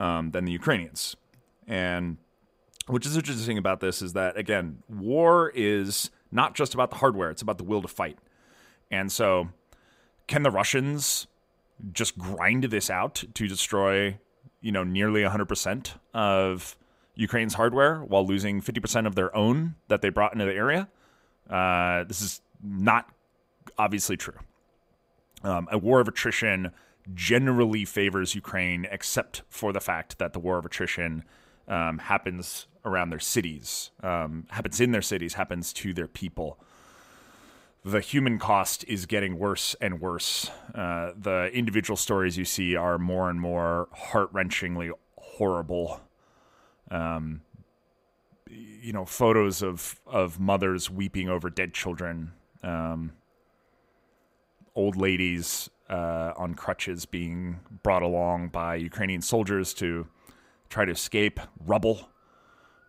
um, than the Ukrainians. And which is interesting about this is that, again, war is not just about the hardware, it's about the will to fight. And so can the Russians just grind this out to destroy you know nearly 100 percent of Ukraine's hardware while losing 50 percent of their own that they brought into the area? Uh, this is not obviously true. Um a war of attrition generally favors Ukraine, except for the fact that the war of attrition um happens around their cities. Um happens in their cities, happens to their people. The human cost is getting worse and worse. Uh the individual stories you see are more and more heart-wrenchingly horrible. Um you know, photos of of mothers weeping over dead children. Um Old ladies uh, on crutches being brought along by Ukrainian soldiers to try to escape rubble.